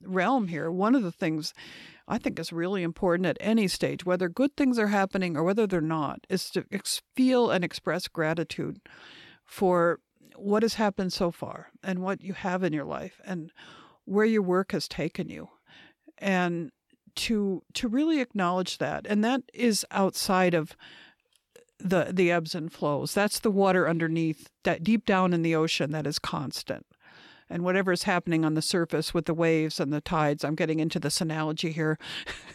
realm here. One of the things I think is really important at any stage, whether good things are happening or whether they're not, is to ex- feel and express gratitude for what has happened so far and what you have in your life and where your work has taken you and to, to really acknowledge that. And that is outside of the, the ebbs and flows, that's the water underneath that deep down in the ocean that is constant. and whatever is happening on the surface with the waves and the tides, I'm getting into this analogy here